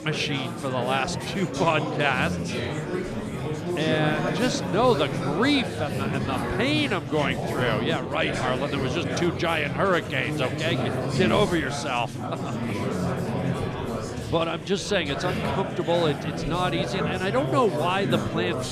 machine for the last few podcasts. And just know the grief and the and the pain I'm going through. Yeah, right, Harlan. There was just two giant hurricanes. Okay, G- get over yourself. But I'm just saying it's uncomfortable. It's it's not easy, and, and I don't know why the plants